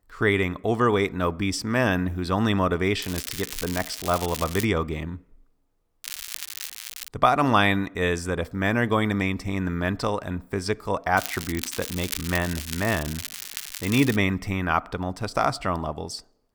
creating overweight and obese men whose only motivation is to get to the next level of a video game. The bottom line is that if men are going to maintain the mental and physical attributes that make men men, they need to maintain optimal testosterone levels.